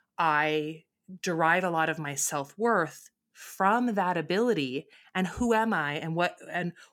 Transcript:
i derive a lot of my self-worth from that ability and who am i and what and